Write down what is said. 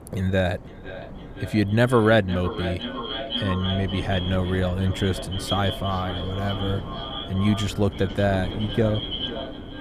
In that, if you had never read Mopey, and maybe had no real interest in sci-fi or whatever, and you just looked at that, you'd go,